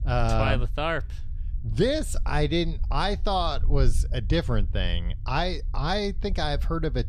Um, Twyla Tharp. This I didn't. I thought was a different thing. I I think I've heard of a